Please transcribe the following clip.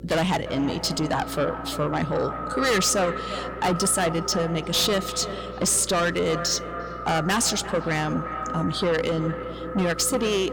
that i had it in me to do that for for my whole career so i decided to make a shift i started a master's program um, here in new york city